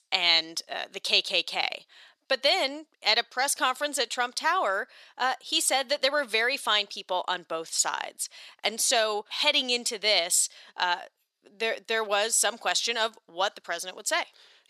and uh, the KKK. But then, at a press conference at Trump Tower, uh, he said that there were very fine people on both sides, and so heading into this, uh, there there was some question of what the president would say.